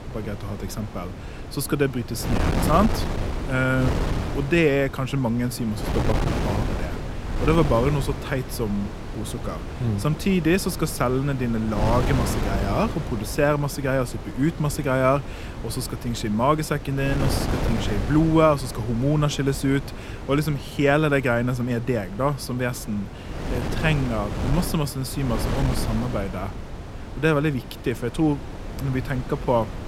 så skal det brytes ned. sant? Uh, og det er kanskje mange enzymer som står bak bare det. Og det var bare noe så teit som Mm. Samtidig så skal cellene dine lage masse greier og produsere masse greier og slippe ut masse greier. og Så skal ting skje i magesekken din, og så skal ting skje i blodet, og så skal hormoner skilles ut. og liksom Hele de greiene som er deg da, som vesen, eh, trenger masse masse enzymer, som òg må samarbeide. Og Det er veldig viktig, for jeg tror når vi tenker på